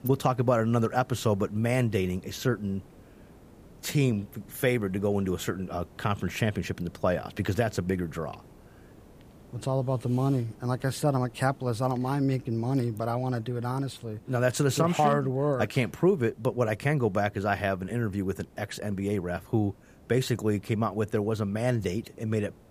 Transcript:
we'll talk about it in another episode, but mandating a certain Team favored to go into a certain uh, conference championship in the playoffs because that's a bigger draw. It's all about the money, and like I said, I'm a capitalist. I don't mind making money, but I want to do it honestly. No, that's an the assumption. Hard work. I can't prove it, but what I can go back is I have an interview with an ex NBA ref who basically came out with there was a mandate and made it